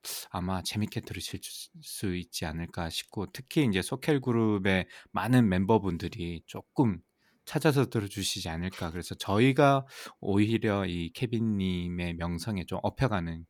아마 재밌게 들으실 수 있지 않을까 싶고 특히 이제 소켈그룹의 많은 멤버분들이 조금 찾아서 들어주시지 않을까 그래서 저희가 오히려 이 케빈님의 명성에 좀 업혀가는